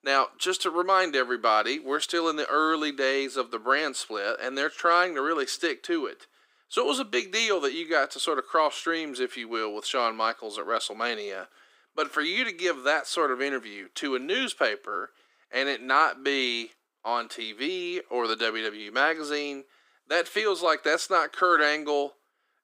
Now, just to remind everybody, we're still in the early days of the brand split and they're trying to really stick to it. So it was a big deal that you got to sort of cross streams, if you will, with Shawn Michaels at WrestleMania. But for you to give that sort of interview to a newspaper and it not be on TV or the WWE magazine, that feels like that's not Kurt Angle.